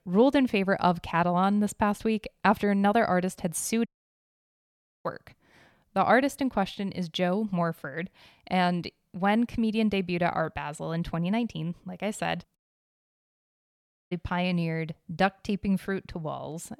ruled in favor of Catalan this past week after another artist had sued work. The artist in question is Joe Morford, and when Comedian debuted at Art Basil in 2019, like I said, actually pioneered duct taping fruit to walls